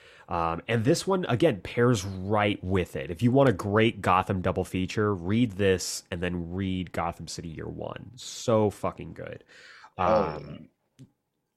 Um, and this one, again, pairs right with it. If you want a great Gotham double feature, read this and then read Gotham City Year One. So fucking good. Um,